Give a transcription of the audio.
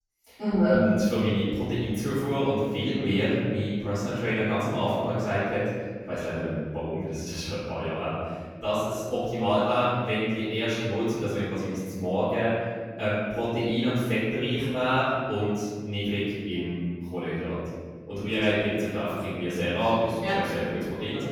und mhm. ähm, für meine Proteinzufuhr und will mir mein Personal Trainer ganz am Anfang mal gesagt hat, ich weiß leider nicht warum, wir das jetzt ja schon ein paar Jahre her dass es optimal wäre, wenn die erste Mahlzeit, also das wenn quasi bis morgen, ähm, Protein- und fettreich war und niedrig in Kohlenhydrat. Und Rürei bietet sich da einfach irgendwie sehr an, weil es ja. ist auch sehr gutes Protein und so.